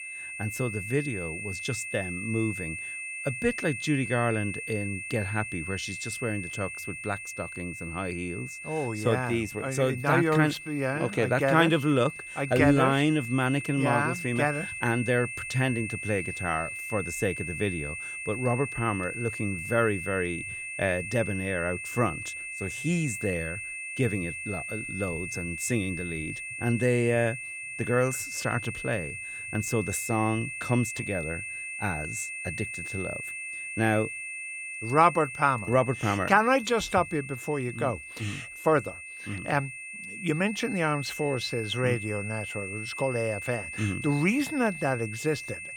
and so the video was just them moving. A bit like Judy Garland in Get Happy, where she's just wearing the tux with black stockings and high heels. Oh, yeah. So these were... Now you're... Okay, that kind, of, yeah, okay, I that get kind it. of look. I a get line it. of mannequin yeah, models, female, get it. and they're pretending to play guitar for the sake of the video. But Robert Palmer looking very, very uh, debonair out front. So he's there giving it loads and singing the lead. And they uh, the girls start to play. And so the song comes together as addicted to love. Now, Robert Palmer. Robert Palmer. Can I just stop you before you go mm-hmm. further? Mm-hmm. Um, you mentioned the Arms Forces radio mm-hmm. network, it was called AFN. Mm-hmm. The reason that that existed,